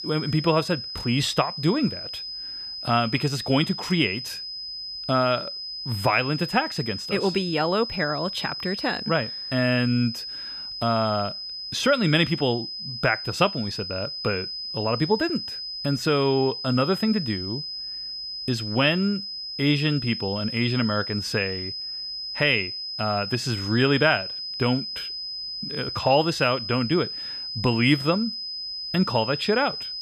When people have said please stop doing that uh, because it's going to create uh, Violent attacks against us. It will be Yellow Peril Chapter 10. Right. And uh, certainly many people backed us up when we said that, but a lot of people didn't. And so another thing to do is when Asian people and Asian Americans say, hey, uh, this is really bad, don't uh, call this out, don't do it, believe them and call that shit out.